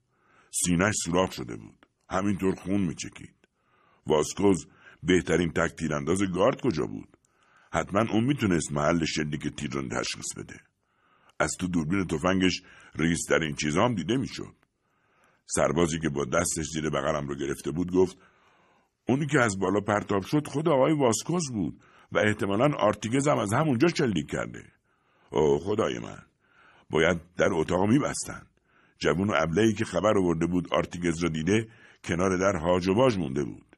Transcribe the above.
سیناش سوراخ شده بود همینطور خون میچکید واسکوز بهترین تک تیرانداز گارد کجا بود حتما اون میتونست محل شدی که تیر رو بده از تو دوربین تفنگش ریس در این چیزام دیده میشد سربازی که با دستش زیر بغلم رو گرفته بود گفت اونی که از بالا پرتاب شد خود آقای واسکوز بود و احتمالا آرتیگز هم از همونجا شلیک کرده. او خدای من باید در اتاق جوون و عبله ای که خبر آورده بود آرتیگز را دیده کنار در هاج و مونده بود